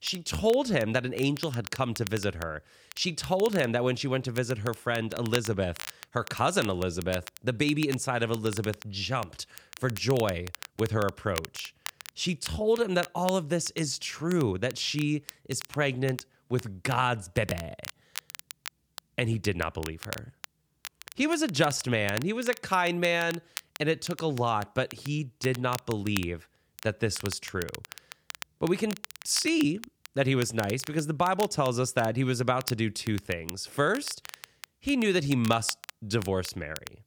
She told him that an angel had come to visit her. She told him that when she went to visit her friend Elizabeth, her cousin Elizabeth, the baby inside of Elizabeth jumped for joy with her approach. She told him that all of this is true, that she is pregnant with God's baby, and he did not believe her. He was a just man, he was a kind man, and it took a lot, but he did not believe that this was true. But we can see that he was nice because the Bible tells us that he was about to do two things. First, he knew that he must divorce Mary.